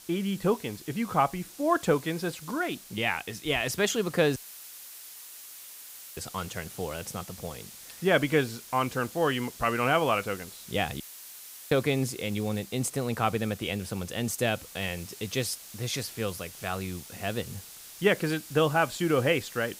eighty tokens. If you copy four tokens, that's great. Yeah, yeah, especially because play this on turn four. That's not the point. Yeah, because on turn four, you probably don't have a lot of tokens. Yeah, you tokens, and you want to instantly copy them at the end of someone's end step. And it just this just feels like value heaven. Yeah, because they'll have pseudo haste, right?